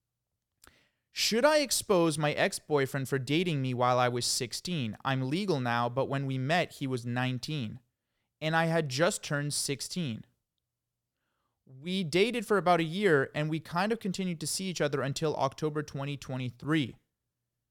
should I expose my ex-boyfriend for dating me while I was 16 I'm legal now but when we met he was 19 and I had just turned 16 we dated for about a year and we kind of continued to see each other until october twenty twenty